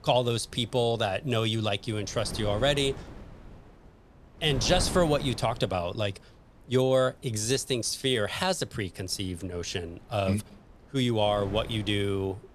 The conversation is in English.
call those people that know you, like you, and trust you already. And just for what you talked about, like, your existing sphere has a preconceived notion of mm-hmm. who you are, what you do,